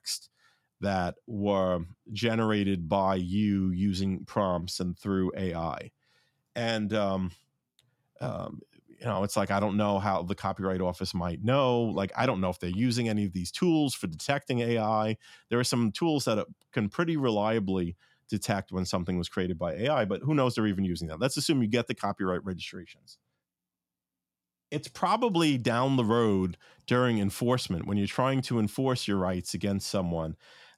that were generated by you using prompts and through ai and um, um, you know it's like i don't know how the copyright office might know like i don't know if they're using any of these tools for detecting ai there are some tools that can pretty reliably detect when something was created by ai but who knows they're even using that let's assume you get the copyright registrations it's probably down the road during enforcement when you're trying to enforce your rights against someone